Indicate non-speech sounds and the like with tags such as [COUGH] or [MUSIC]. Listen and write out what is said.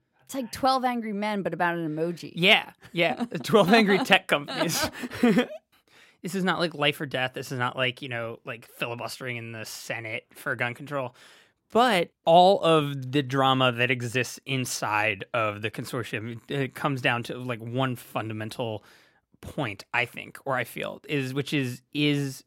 It's like twelve angry men, but about an emoji. Yeah, yeah. The twelve [LAUGHS] angry tech companies. [LAUGHS] this is not like life or death. This is not like, you know, like filibustering in the Senate for gun control. But all of the drama that exists inside of the consortium it comes down to like one fundamental point, I think, or I feel, is which is is